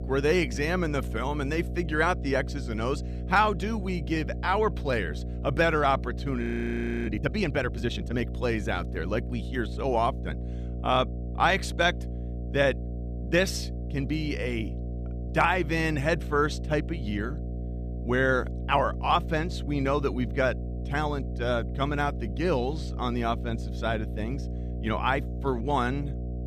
where they examine the film and they figure out the Xs and Os. How do we give our players a better opportunity to be in better position to make plays out there like we hear so often? Uh, I expect that this can be a dive in headfirst type of year where our offense, we know that we've got talent uh, coming out the gills on the offensive side of things. You know, I, for one,